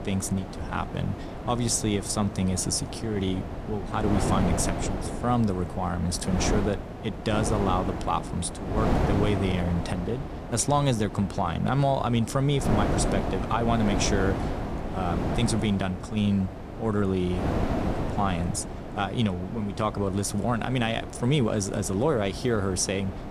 things need to happen obviously if something is a security well, how do we find exceptions from the requirements to ensure that it does allow the platforms to work the way they are intended, as long as they're compliant? I'm all—I mean, from me, from my perspective, I want to make sure um, things are being done clean, orderly, in compliance. Uh, you know, when we talk about Liz Warren, I mean, I for me as as a lawyer, I hear her saying